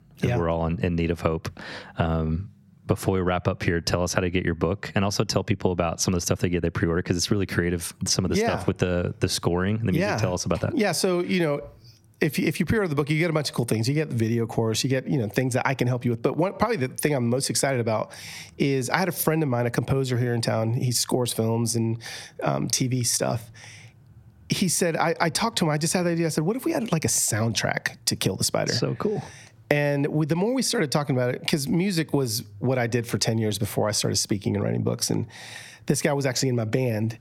Yeah, we're all in, in need of hope. Um before we wrap up here, tell us how to get your book and also tell people about some of the stuff they get they pre-order because it's really creative, some of the yeah. stuff with the the scoring, the music yeah. tell us about that. Yeah. So you know if you pre the book, you get a bunch of cool things. You get the video course. You get you know things that I can help you with. But one, probably the thing I'm most excited about is I had a friend of mine, a composer here in town. He scores films and um, TV stuff. He said – I talked to him. I just had the idea. I said, what if we had like a soundtrack to Kill the Spider? So cool. And we, the more we started talking about it – because music was what I did for 10 years before I started speaking and writing books. And this guy was actually in my band.